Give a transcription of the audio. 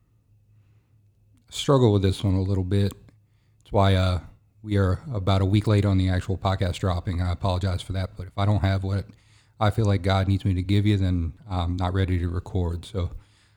struggle with this one a little bit. That's why uh, we are about a week late on the actual podcast dropping. I apologize for that, but if I don't have what I feel like God needs me to give you, then I'm not ready to record. So